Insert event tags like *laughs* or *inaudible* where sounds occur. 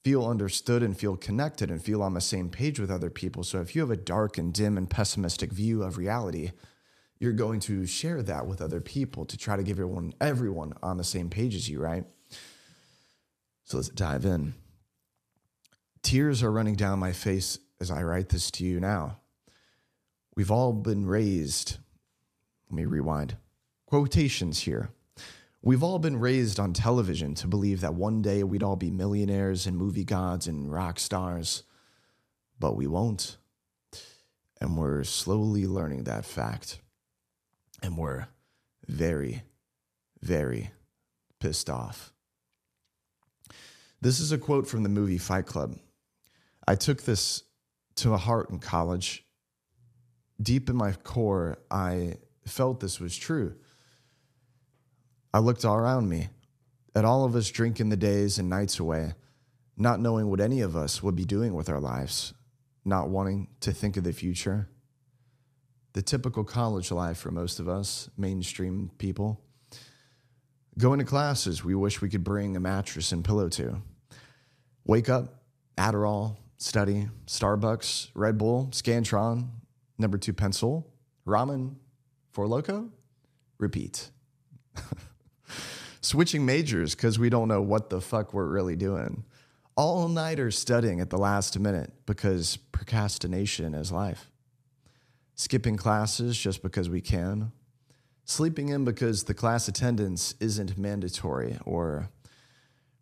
feel understood and feel connected and feel on the same page with other people. So if you have a dark and dim and pessimistic view of reality, you're going to share that with other people to try to give everyone, everyone on the same page as you, right? So let's dive in. Tears are running down my face as I write this to you now. We've all been raised, let me rewind. Quotations here. We've all been raised on television to believe that one day we'd all be millionaires and movie gods and rock stars, but we won't. And we're slowly learning that fact. And we're very, very pissed off. This is a quote from the movie Fight Club. I took this to a heart in college. Deep in my core, I felt this was true. I looked all around me at all of us drinking the days and nights away, not knowing what any of us would be doing with our lives, not wanting to think of the future. The typical college life for most of us, mainstream people. Going to classes we wish we could bring a mattress and pillow to, wake up, Adderall study, starbucks, red bull, scantron, number two pencil, ramen, for loco, repeat. *laughs* switching majors because we don't know what the fuck we're really doing. all-nighters studying at the last minute because procrastination is life. skipping classes just because we can. sleeping in because the class attendance isn't mandatory or